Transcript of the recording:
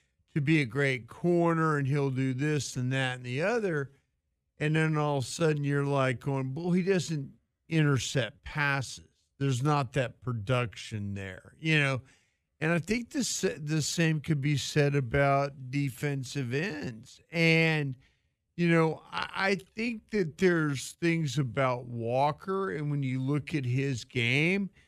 to be a great corner and he'll do this and that and the other and then all of a sudden you're like going well he doesn't intercept passes there's not that production there you know and I think this the same could be said about defensive ends and you know I, I think that there's things about Walker and when you look at his game